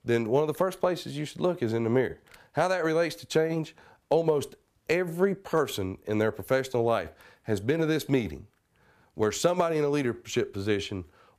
then one of the first places you should look is in the mirror. How that relates to change almost every person in their professional life has been to this meeting where somebody in a leadership position